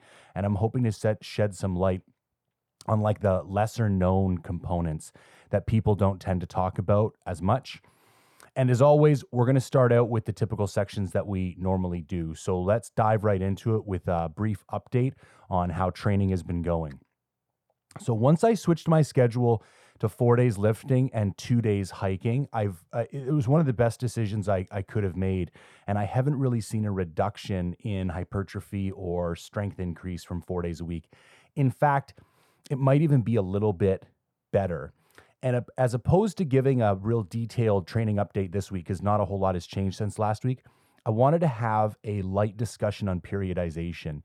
and I'm hoping to set shed some light on like the lesser known components that people don't tend to talk about as much. And as always, we're going to start out with the typical sections that we normally do. So let's dive right into it with a brief update on how training has been going. So once I switched my schedule to four days lifting and two days hiking, I've, uh, it was one of the best decisions I, I could have made. And I haven't really seen a reduction in hypertrophy or strength increase from four days a week. In fact, it might even be a little bit better. And as opposed to giving a real detailed training update this week, because not a whole lot has changed since last week, I wanted to have a light discussion on periodization.